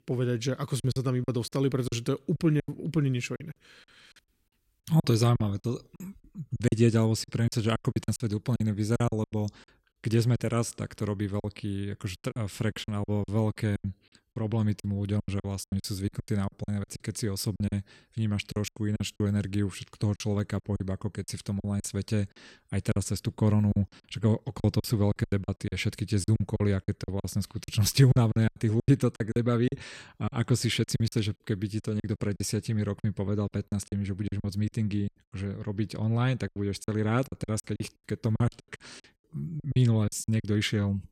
povedať, že ako sme sa tam iba dostali, pretože to je úplne, úplne niečo iné. No to je zaujímavé to vedieť alebo si premyslieť, že ako by ten svet úplne iný vyzeral, lebo kde sme teraz, tak to robí veľký akože, fraction alebo veľké problémy tým ľuďom, že vlastne oni sú zvyknutí na úplne veci, keď si osobne vnímaš trošku ináč tú energiu všetko toho človeka pohyba, ako keď si v tom online svete aj teraz cez tú koronu, že okolo toho sú veľké debaty a všetky tie zoom kolia, aké to je vlastne v skutočnosti unavné a tých ľudí to tak debaví. A ako si všetci myslí, že keby ti to niekto pred desiatimi rokmi povedal, 15, že budeš môcť mítingy akože robiť online, tak budeš celý rád a teraz, keď, to máš, tak minules niekto išiel